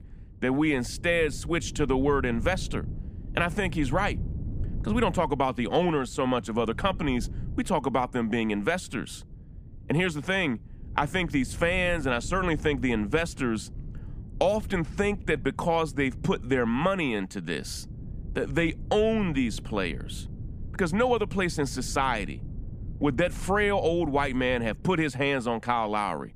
that we instead switch to the word investor. And I think he's right, because we don't talk about the owners so much of other companies, we talk about them being investors. And here's the thing I think these fans, and I certainly think the investors, often think that because they've put their money into this, that they own these players, because no other place in society, would that frail old white man have put his hands on Kyle Lowry?